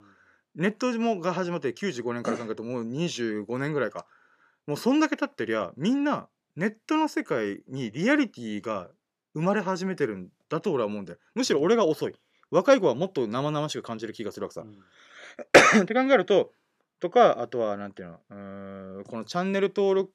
ネットもが始まって95年から考えるともう25年ぐらいかもうそんだけ経ってりゃみんなネットの世界にリアリティが生まれ始めてるんだと俺は思うんだよむしろ俺が遅い若い子はもっと生々しく感じる気がするわけさ、うん、って考えるととかあとはなんていうのうこのチャンネル登録